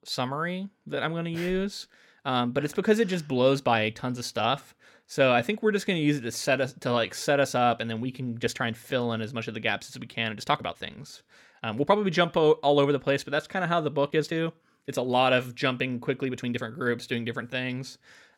summary that I'm going to use, um, but it's because it just blows by tons of stuff. So I think we're just going to use it to set us to like set us up, and then we can just try and fill in as much of the gaps as we can, and just talk about things. Um, we'll probably jump all over the place, but that's kind of how the book is too. It's a lot of jumping quickly between different groups doing different things.